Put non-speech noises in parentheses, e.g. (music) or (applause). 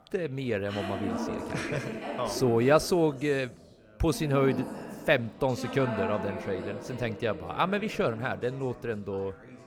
mer än vad man vill se kanske. (laughs) ja. Så jag såg eh, på sin höjd. 15 sekunder av den trailern. Sen tänkte jag bara, ja ah, men vi kör den här. Den låter ändå,